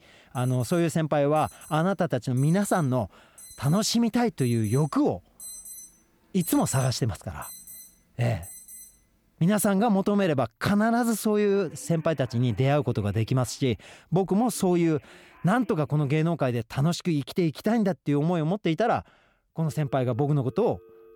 、あのー、そういう先輩はあなたたちの皆さんの楽しみたいという欲をいつも探してますから、ええ、皆さんが求めれば必ずそういう先輩たちに出会うことができますし。し僕もそういういなんとかこの芸能界で楽しく生きていきたいんだっていう思いを持っていたらこの先輩が僕のことを